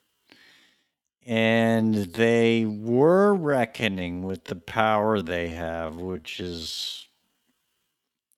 and they were reckoning with the power they have, which is